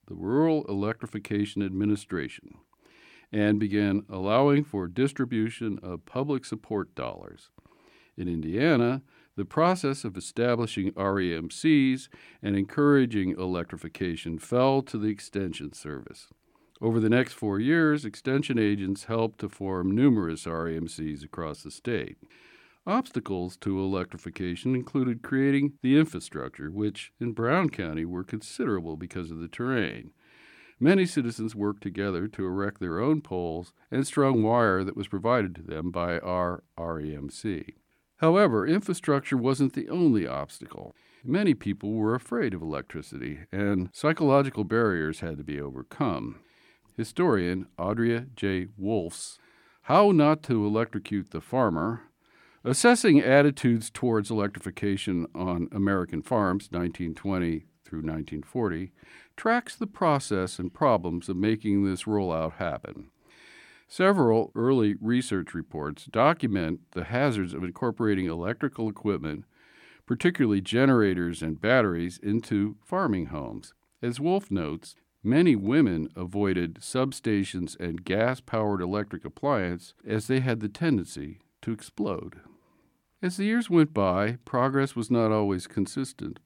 the Rural Electrification Administration and began allowing for distribution of public support dollars. In Indiana, the process of establishing REMCs and encouraging electrification fell to the Extension Service. Over the next four years, Extension agents helped to form numerous REMCs across the state. Obstacles to electrification included creating the infrastructure, which in Brown County were considerable because of the terrain. Many citizens worked together to erect their own poles and strung wire that was provided to them by our REMC. However, infrastructure wasn't the only obstacle. Many people were afraid of electricity and psychological barriers had to be overcome. Historian Audria J. Wolf's How Not to Electrocute the Farmer: Assessing Attitudes Towards Electrification on American Farms 1920 through 1940 tracks the process and problems of making this rollout happen. Several early research reports document the hazards of incorporating electrical equipment, particularly generators and batteries, into farming homes. As Wolf notes, many women avoided substations and gas powered electric appliances as they had the tendency to explode. As the years went by, progress was not always consistent,